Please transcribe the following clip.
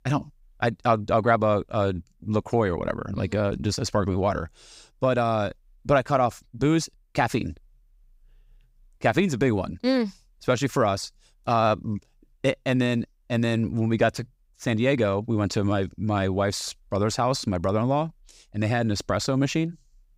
I don't. I I'll, I'll grab a, a lacroix or whatever. Mm-hmm. Like a, just a sparkling water. But uh, but I cut off booze. Caffeine. Caffeine's a big one, mm. especially for us. Uh, it, and then, and then when we got to San Diego, we went to my my wife's brother's house, my brother in law, and they had an espresso machine.